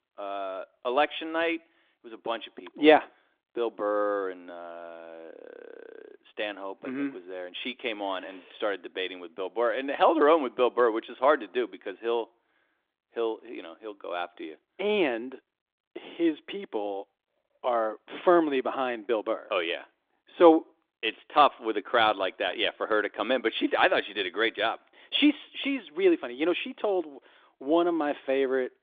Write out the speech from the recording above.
Uh election night, it was a bunch of people. Yeah. Bill Burr and uh Stanhope, I mm-hmm. think, was there. And she came on and started debating with Bill Burr and held her own with Bill Burr, which is hard to do because he'll He'll, you know, he'll go after you. And his people are firmly behind Bill Burr. Oh yeah. So it's tough with a crowd like that, yeah, for her to come in. But she, I thought she did a great job. She's she's really funny. You know, she told one of my favorite